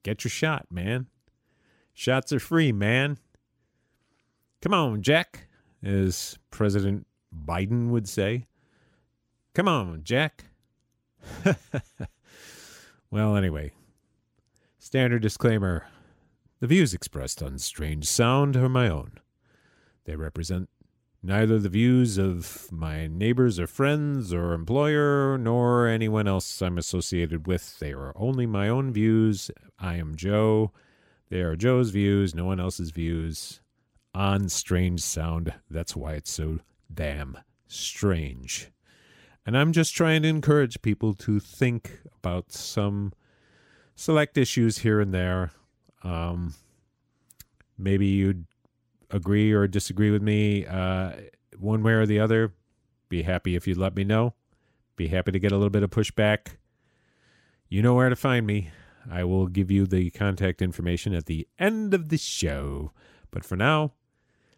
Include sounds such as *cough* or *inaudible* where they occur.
Get your shot, man. Shots are free, man. Come on, Jack, as President Biden would say. Come on, Jack. *laughs* well, anyway, standard disclaimer the views expressed on Strange Sound are my own. They represent Neither the views of my neighbors or friends or employer, nor anyone else I'm associated with. They are only my own views. I am Joe. They are Joe's views, no one else's views on strange sound. That's why it's so damn strange. And I'm just trying to encourage people to think about some select issues here and there. Um, maybe you'd. Agree or disagree with me, uh, one way or the other, be happy if you'd let me know. Be happy to get a little bit of pushback. You know where to find me. I will give you the contact information at the end of the show. But for now,